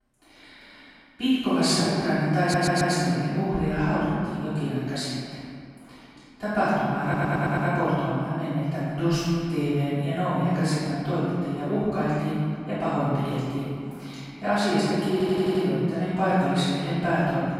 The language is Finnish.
Piihkovassa Ukrainan taistelujen uhreja haudattiin jokin aika sitten. Tapahtumaa raportoimaan menneitä DOS-TVn ja ja Gazetan toimittajia uhkailtiin ja pahoinpideltiin, ja asiasta kirjoittaneen paikallislehden